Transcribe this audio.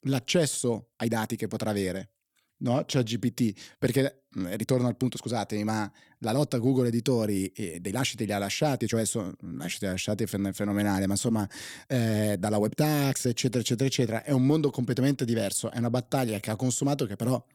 l'accesso ai dati che potrà avere, no? C'è GPT, perché ritorno al punto, scusatemi, ma la lotta Google editori e dei li ha lasciati, cioè sono lasciati, lasciati fenomenale, ma insomma, eh, dalla web tax, eccetera, eccetera, eccetera, è un mondo completamente diverso, è una battaglia che ha consumato che però